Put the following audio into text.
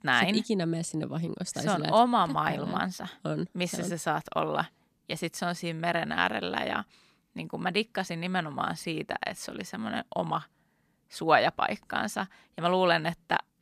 Just näin. ikinä mene sinne vahingosta. Se on, siellä, on että, oma maailmansa, on? On. missä se on. sä saat olla. Ja sit se on siinä meren äärellä ja... Niin kuin mä dikkasin nimenomaan siitä, että se oli semmoinen oma suojapaikkaansa. Ja mä luulen, että